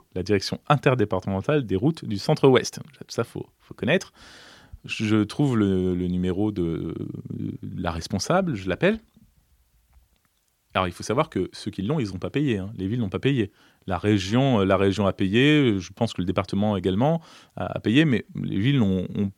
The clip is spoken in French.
la Direction interdépartementale des routes du centre-ouest. Là, tout ça, il faut, faut connaître. Je trouve le, le numéro de la responsable, je l'appelle. Alors, il faut savoir que ceux qui l'ont, ils n'ont pas payé. Hein. Les villes n'ont pas payé. La région, la région a payé, je pense que le département également a, a payé, mais les villes n'ont ont,